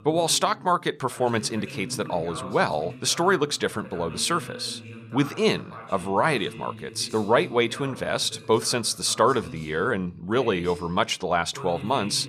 But while stock market performance indicates that all is well, the story looks different below the surface. Within a variety of markets, the right way to invest, both since the start of the year and really over much the last 12 months,